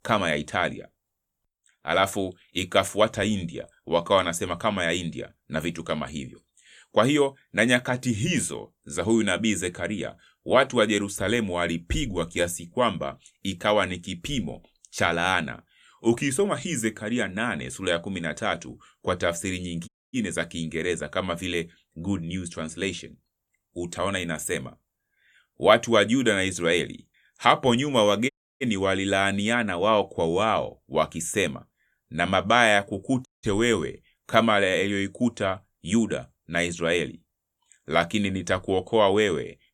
kama ya italia alafu ikafuata india wakawa wanasema kama ya india na vitu kama hivyo kwa hiyo na nyakati hizo za huyu nabii zekaria watu wa jerusalemu walipigwa kiasi kwamba ikawa ni kipimo cha laana ukiisoma hii zekaria 8 sura ya 1 kwa tafsiri nyingine za kiingereza kama vile Good news translation utaona inasema watu wa juda na israeli hapo nyuma wageni walilaaniana wao kwa wao wakisema na mabaya ya kukute wewe kama yaliyoikuta yuda na israeli lakini nitakuokoa wewe